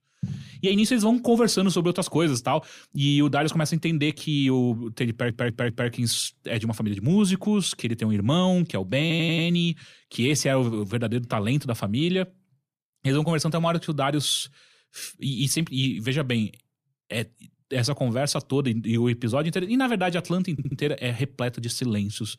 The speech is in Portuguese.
e aí nisso eles vão conversando sobre outras coisas tal e o Darius começa a entender que o Teddy Perkins é de uma família de músicos que ele tem um irmão, que é o Benny que esse é o verdadeiro talento da família eles vão conversando até uma hora que o Darius e, e, sempre, e veja bem é essa conversa toda e o episódio inteiro e na verdade a Atlanta inteira é repleta de silêncios